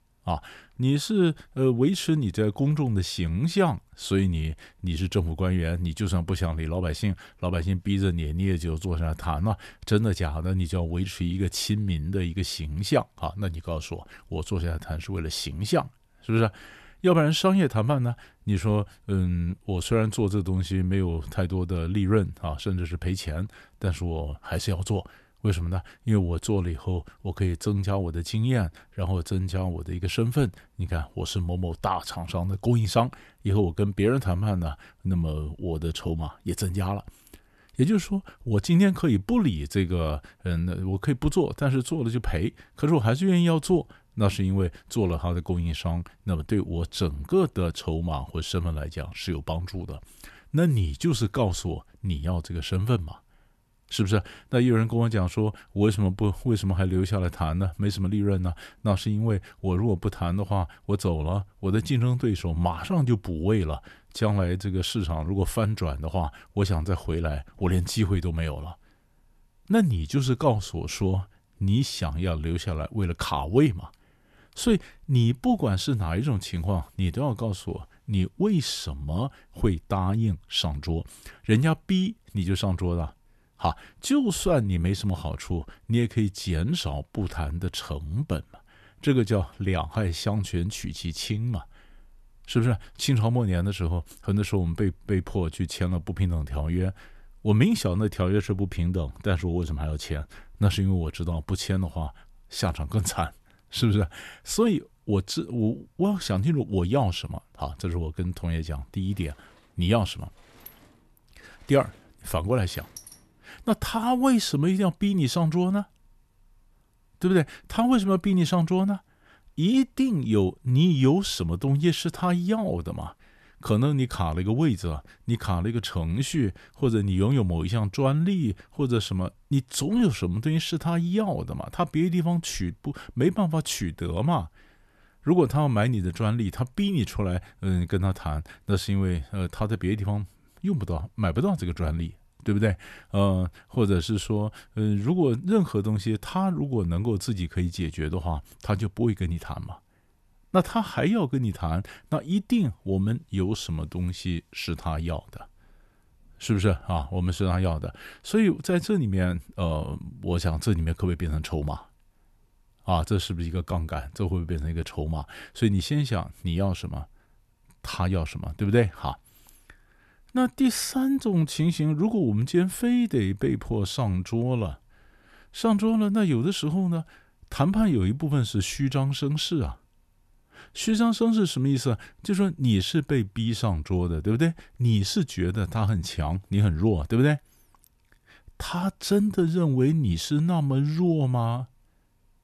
啊，你是呃维持你在公众的形象，所以你你是政府官员，你就算不想理老百姓，老百姓逼着你，你也就坐下来谈了、啊。真的假的？你就要维持一个亲民的一个形象啊。那你告诉我，我坐下来谈是为了形象，是不是？要不然商业谈判呢？你说，嗯，我虽然做这东西没有太多的利润啊，甚至是赔钱，但是我还是要做。为什么呢？因为我做了以后，我可以增加我的经验，然后增加我的一个身份。你看，我是某某大厂商的供应商，以后我跟别人谈判呢，那么我的筹码也增加了。也就是说，我今天可以不理这个，嗯，我可以不做，但是做了就赔。可是我还是愿意要做，那是因为做了他的供应商，那么对我整个的筹码或身份来讲是有帮助的。那你就是告诉我，你要这个身份吗？是不是？那有人跟我讲说，我为什么不为什么还留下来谈呢？没什么利润呢？那是因为我如果不谈的话，我走了，我的竞争对手马上就补位了。将来这个市场如果翻转的话，我想再回来，我连机会都没有了。那你就是告诉我说，你想要留下来为了卡位嘛？所以你不管是哪一种情况，你都要告诉我，你为什么会答应上桌？人家逼你就上桌了。好，就算你没什么好处，你也可以减少不谈的成本嘛。这个叫两害相权取其轻嘛，是不是？清朝末年的时候，很多时候我们被被迫去签了不平等条约。我明晓那条约是不平等，但是我为什么还要签？那是因为我知道不签的话下场更惨，是不是？所以我，我知我我要想清楚我要什么。好，这是我跟同学讲第一点，你要什么？第二，反过来想。那他为什么一定要逼你上桌呢？对不对？他为什么要逼你上桌呢？一定有你有什么东西是他要的嘛？可能你卡了一个位置，你卡了一个程序，或者你拥有某一项专利，或者什么，你总有什么东西是他要的嘛？他别的地方取不没办法取得嘛？如果他要买你的专利，他逼你出来，嗯，跟他谈，那是因为呃，他在别的地方用不到，买不到这个专利。对不对？呃，或者是说，呃，如果任何东西他如果能够自己可以解决的话，他就不会跟你谈嘛。那他还要跟你谈，那一定我们有什么东西是他要的，是不是啊？我们是他要的，所以在这里面，呃，我想这里面可不可以变成筹码啊？这是不是一个杠杆？这会不会变成一个筹码？所以你先想你要什么，他要什么，对不对？好。那第三种情形，如果我们今天非得被迫上桌了，上桌了，那有的时候呢，谈判有一部分是虚张声势啊。虚张声势什么意思？就说你是被逼上桌的，对不对？你是觉得他很强，你很弱，对不对？他真的认为你是那么弱吗